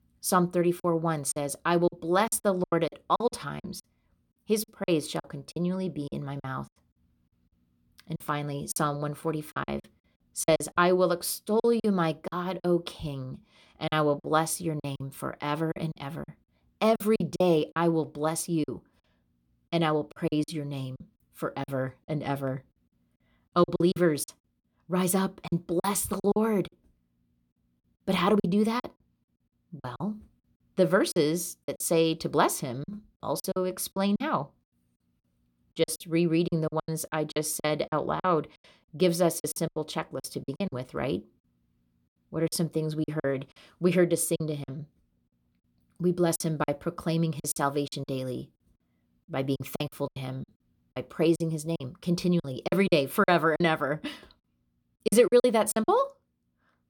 thirty four one says, I will bless the Lord at all times, his praise shall continually be in my mouth. And finally, Psalm one hundred forty five says. Says, I will extol you, my God, O King, and I will bless your name forever and ever. Every day I will bless you, and I will praise your name forever and ever. O oh, believers, rise up and bless the Lord. But how do we do that? Well, the verses that say to bless him also explain how. Just rereading the ones I just said out loud. Gives us a simple checklist to begin with, right? What are some things we heard? We heard to sing to him. We bless him by proclaiming his salvation daily, by being thankful to him, by praising his name continually, every day, forever and ever. Is it really that simple?